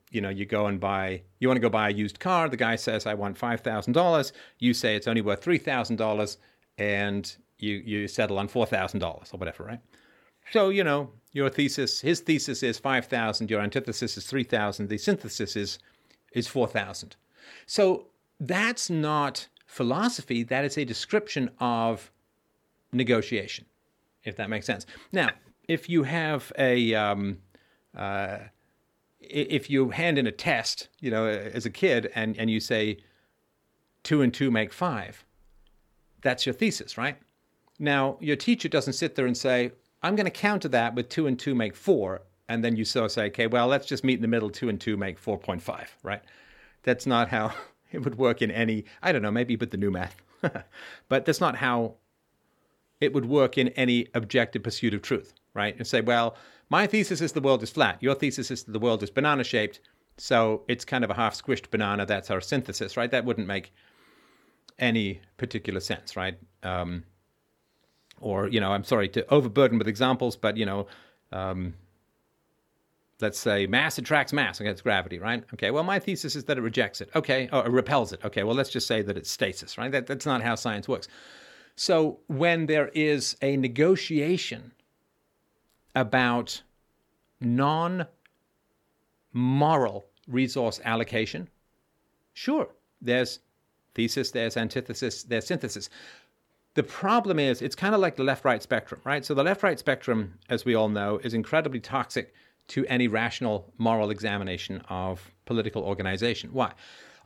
you know you go and buy you want to go buy a used car. the guy says, "I want five thousand dollars you say it 's only worth three thousand dollars, and you you settle on four thousand dollars or whatever right so you know your thesis his thesis is five thousand your antithesis is three thousand the synthesis is is four thousand so that 's not philosophy that is a description of negotiation if that makes sense now, if you have a um, uh if you hand in a test you know as a kid and, and you say 2 and 2 make 5 that's your thesis right now your teacher doesn't sit there and say i'm going to counter that with 2 and 2 make 4 and then you so sort of say okay well let's just meet in the middle 2 and 2 make 4.5 right that's not how it would work in any i don't know maybe with the new math but that's not how it would work in any objective pursuit of truth right and say well my thesis is the world is flat. Your thesis is that the world is banana shaped, so it's kind of a half squished banana. That's our synthesis, right? That wouldn't make any particular sense, right? Um, or, you know, I'm sorry to overburden with examples, but, you know, um, let's say mass attracts mass against gravity, right? Okay, well, my thesis is that it rejects it. Okay, oh, it repels it. Okay, well, let's just say that it's stasis, right? That, that's not how science works. So when there is a negotiation, about non moral resource allocation. Sure, there's thesis, there's antithesis, there's synthesis. The problem is, it's kind of like the left right spectrum, right? So, the left right spectrum, as we all know, is incredibly toxic to any rational moral examination of political organization. Why?